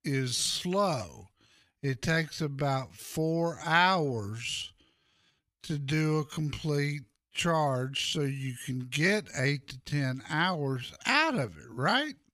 is slow. It takes about four hours to do a complete charge, so you can get eight to 10 hours out of it, right?